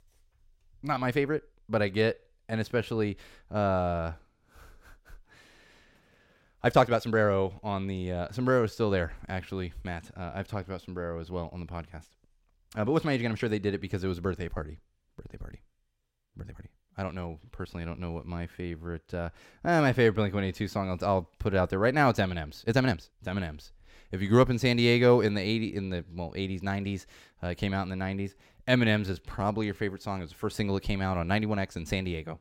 not my favorite, but I get. And especially, uh, I've talked about Sombrero on the. Uh, Sombrero is still there, actually, Matt. Uh, I've talked about Sombrero as well on the podcast. Uh, but what's my age again? I'm sure they did it because it was a birthday party. Birthday party. Birthday party. I don't know personally. I don't know what my favorite, uh, uh, my favorite Blink One Eighty Two song. I'll, I'll put it out there right now. It's Eminem's. It's Eminem's. It's Eminem's. If you grew up in San Diego in the 80s, in the well, eighties, nineties, uh, came out in the nineties. Eminem's is probably your favorite song. It was the first single that came out on ninety one X in San Diego.